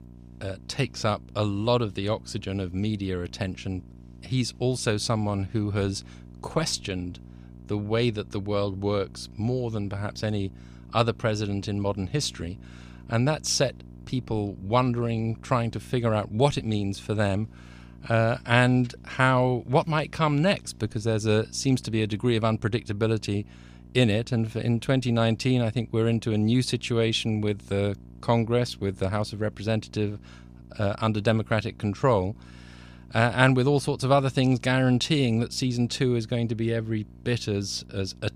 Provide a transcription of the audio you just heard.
uh, takes up a lot of the oxygen of media attention he's also someone who has questioned the way that the world works more than perhaps any other president in modern history and that set people wondering trying to figure out what it means for them uh, and how what might come next because there's a seems to be a degree of unpredictability in it and for, in 2019 I think we're into a new situation with the Congress, with the House of Representatives uh, under Democratic control, uh, and with all sorts of other things guaranteeing that season two is going to be every bit as, as